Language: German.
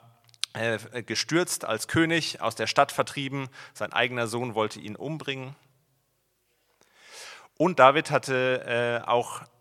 gestürzt als König, aus der Stadt vertrieben, sein eigener Sohn wollte ihn umbringen. Und David hatte äh, auch